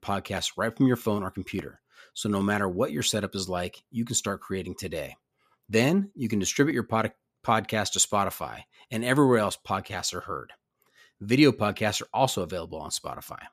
podcasts right from your phone or computer. So, no matter what your setup is like, you can start creating today. Then, you can distribute your pod- podcast to Spotify, and everywhere else, podcasts are heard. Video podcasts are also available on Spotify